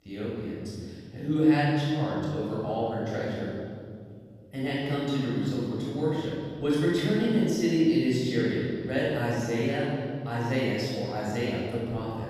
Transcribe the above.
who had charge over all her treasure, and had come to Jerusalem for to worship, was returning and sitting in his chariot, read Isaiah. Isaiah, or Isaiah the